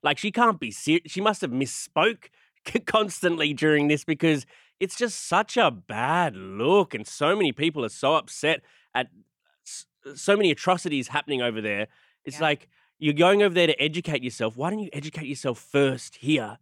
Like she can't be seri- She must have misspoke constantly during this because it's just such a bad look and so many people are so upset at, so many atrocities happening over there. It's yeah. like you're going over there to educate yourself. Why don't you educate yourself first here,